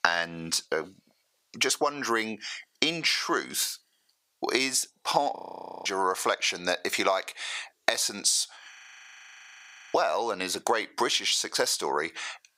and uh, just wondering, in truth, is part of merger a reflection that, if you like, Essence, well and is a great British success story,